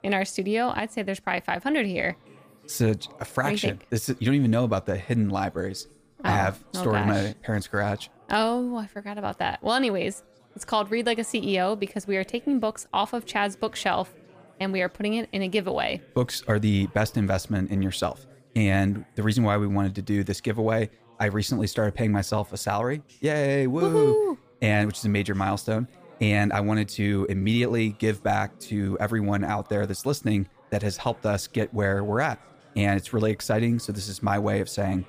in our studio i'd say there's probably 500 here so a fraction This you don't even know about the hidden libraries oh, i have stored oh in my parents garage Oh, I forgot about that. Well, anyways, it's called Read Like a CEO because we are taking books off of Chad's bookshelf and we are putting it in a giveaway. Books are the best investment in yourself. And the reason why we wanted to do this giveaway, I recently started paying myself a salary. Yay, woo, Woo-hoo! and which is a major milestone. And I wanted to immediately give back to everyone out there that's listening that has helped us get where we're at. And it's really exciting. So this is my way of saying